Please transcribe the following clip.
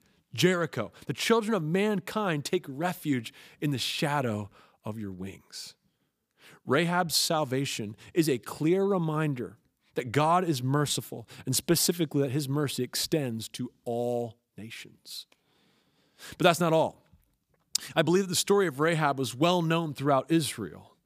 Jericho, the children of mankind take refuge in the shadow of your wings. Rahab's salvation is a clear reminder that God is merciful and specifically that his mercy extends to all. Nations. But that's not all. I believe that the story of Rahab was well known throughout Israel.